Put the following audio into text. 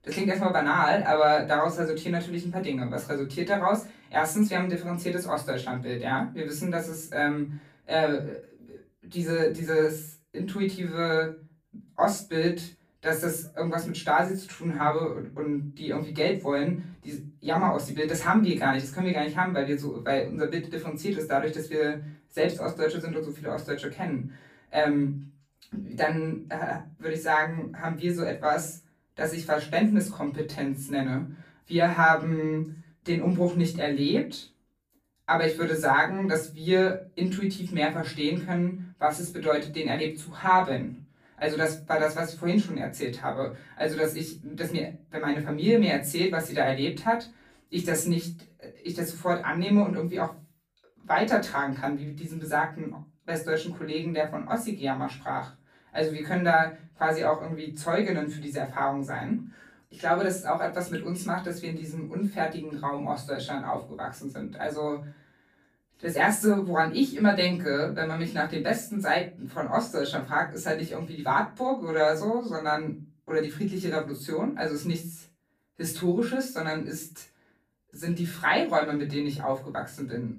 Das klingt erstmal banal, aber daraus resultieren natürlich ein paar Dinge. Was resultiert daraus? Erstens, wir haben ein differenziertes Ostdeutschlandbild. Ja? Wir wissen, dass es ähm, äh, diese, dieses intuitive Ostbild, dass das irgendwas mit Stasi zu tun habe und, und die irgendwie Geld wollen, dieses Jammer-Ostbild, die das haben wir gar nicht. Das können wir gar nicht haben, weil, wir so, weil unser Bild differenziert ist dadurch, dass wir selbst Ostdeutsche sind und so viele Ostdeutsche kennen. Dann würde ich sagen, haben wir so etwas, das ich Verständniskompetenz nenne. Wir haben den Umbruch nicht erlebt, aber ich würde sagen, dass wir intuitiv mehr verstehen können, was es bedeutet, den erlebt zu haben. Also das war das, was ich vorhin schon erzählt habe. Also dass ich, dass mir, wenn meine Familie mir erzählt, was sie da erlebt hat, ich das nicht, ich das sofort annehme und irgendwie auch weitertragen kann, wie diesen besagten. Westdeutschen Kollegen, der von Ossigiama sprach. Also, wir können da quasi auch irgendwie Zeuginnen für diese Erfahrung sein. Ich glaube, dass es auch etwas mit uns macht, dass wir in diesem unfertigen Raum Ostdeutschland aufgewachsen sind. Also das Erste, woran ich immer denke, wenn man mich nach den besten Seiten von Ostdeutschland fragt, ist halt nicht irgendwie die Wartburg oder so, sondern oder die friedliche Revolution. Also es ist nichts Historisches, sondern ist. Sind die Freiräume, mit denen ich aufgewachsen bin?